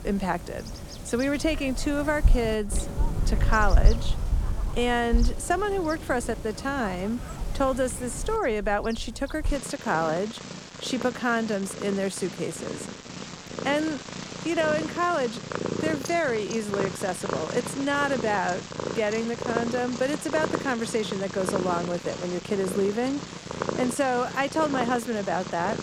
impacted. So, we were taking two of our kids to college. And someone who worked for us at the time told us this story about when she took her kids to college, she put condoms in their suitcases. And, you know, in college, they're very easily accessible. It's not about getting the condom, but it's about the conversation that goes along with it when your kid is leaving. And so, I told my husband about that